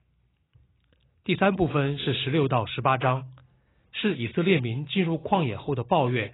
。第三部分是十六到十八章，是以色列民进入旷野后的抱怨